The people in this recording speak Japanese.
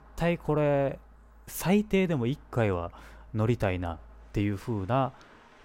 対これ、最低でも1回は乗りたいな。っていう風なな